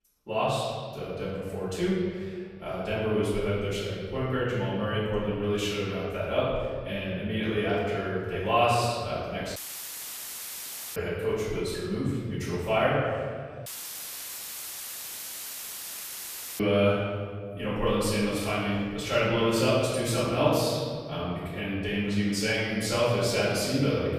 lost. Uh, Denver four two. Uh, Denver was without their starting point guard Jamal Murray. Portland really should have wrapped that up. And immediately after they lost, uh, the next head coach, was removed—mutual fire you know, Portland saying, "Let's finally, let's try to blow this up. Let's do something else." Um, and Dame was even saying himself is sad to see, but like